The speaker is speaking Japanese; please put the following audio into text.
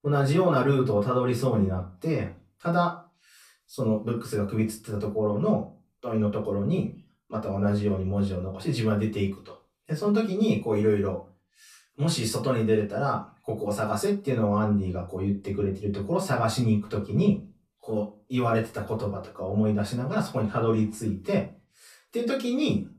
じようなルートをたどりそうになって、はい、ただ、そのブルックスが首つってたところの問いのところにまた同じように文字を残して自分は出ていくと。で、その時にこういろいろ、もし外に出れたらここを探せっていうのをアンディがこう言ってくれてるところを探しに行く時に、こう言われてた言葉とか思い出しながらそこにたどり着いて、って時に